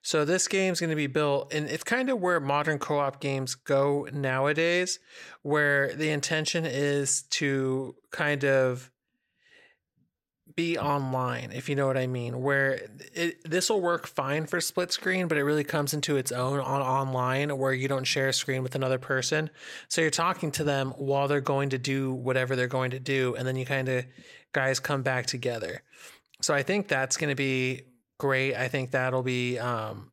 So this game's going to be built and it's kind of where modern co-op games go nowadays where the intention is to kind of be online, if you know what I mean, where this will work fine for split screen but it really comes into its own on online where you don't share a screen with another person. So you're talking to them while they're going to do whatever they're going to do and then you kind of guys come back together. So I think that's going to be Great. I think that'll be um,